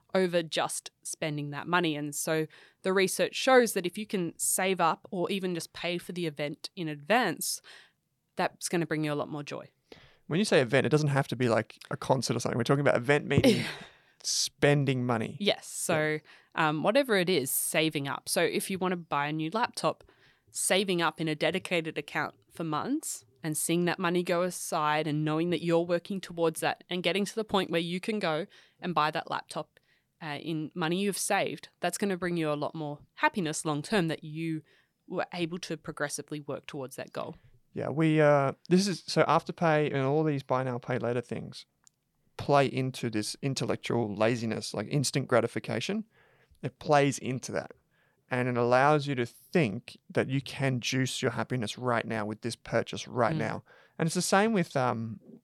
over just spending that money, and so the research shows that if you can save up or even just pay for the event in advance, that's going to bring you a lot more joy. When you say event, it doesn't have to be like a concert or something. We're talking about event meaning. spending money yes so yeah. um, whatever it is saving up so if you want to buy a new laptop saving up in a dedicated account for months and seeing that money go aside and knowing that you're working towards that and getting to the point where you can go and buy that laptop uh, in money you've saved that's going to bring you a lot more happiness long term that you were able to progressively work towards that goal yeah we uh, this is so after pay and all these buy now pay later things play into this intellectual laziness, like instant gratification, it plays into that. And it allows you to think that you can juice your happiness right now with this purchase right mm. now. And it's the same with um